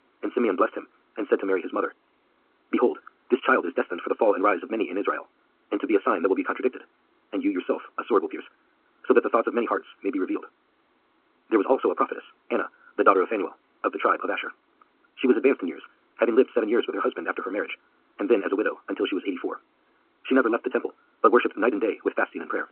and Simeon blessed him, and said to Mary his mother Behold, this child is destined for the fall and rise of many in Israel, and to be a sign that will be contradicted, and you yourself a sword will pierce. So that the thoughts of many hearts may be revealed. There was also a prophetess, Anna, the daughter of Phanuel, of the tribe of Asher. She was advanced in years, having lived seven years with her husband after her marriage, and then as a widow until she was eighty-four. She never left the temple, but worshipped night and day with fasting and prayer.